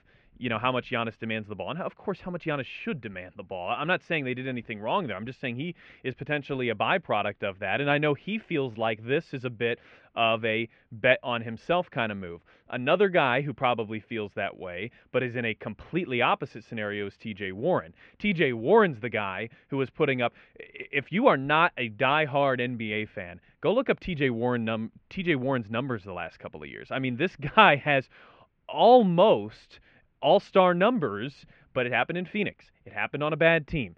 You know how much Giannis demands the ball, and of course, how much Giannis should demand the ball. I'm not saying they did anything wrong there. I'm just saying he is potentially a byproduct of that, and I know he feels like this is a bit of a bet on himself kind of move. Another guy who probably feels that way, but is in a completely opposite scenario is T.J. Warren. T.J. Warren's the guy who is putting up. If you are not a die-hard NBA fan, go look up T.J. Warren num- T.J. Warren's numbers the last couple of years. I mean, this guy has almost all star numbers, but it happened in Phoenix. It happened on a bad team.